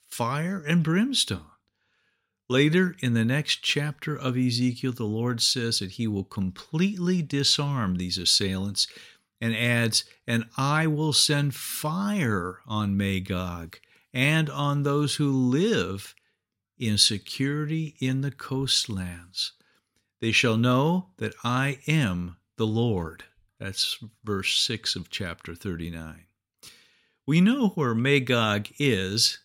fire, and brimstone. Later in the next chapter of Ezekiel, the Lord says that He will completely disarm these assailants and adds, And I will send fire on Magog and on those who live in security in the coastlands. They shall know that I am the Lord. That's verse 6 of chapter 39. We know where Magog is,